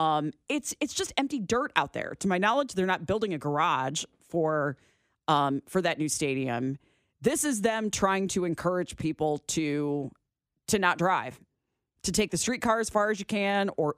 it's it's just empty dirt out there to my knowledge they're not building a garage for um, for that new stadium. this is them trying to encourage people to to not drive, to take the streetcar as far as you can or